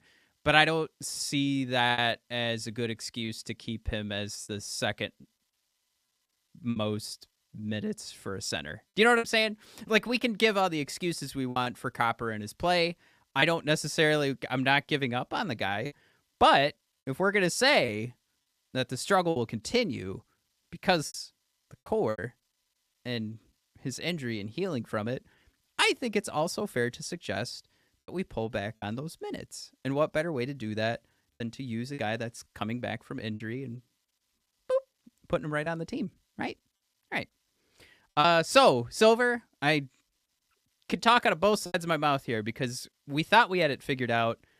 but I don't see that as a good excuse to keep him as the second most minutes for a center. Do you know what I'm saying? Like, we can give all the excuses we want for Copper and his play. I don't necessarily, I'm not giving up on the guy. But if we're going to say that the struggle will continue because the core and his injury and healing from it, I think it's also fair to suggest. That we pull back on those minutes. And what better way to do that than to use a guy that's coming back from injury and boop putting him right on the team? Right? All right. Uh so silver, I could talk out of both sides of my mouth here because we thought we had it figured out,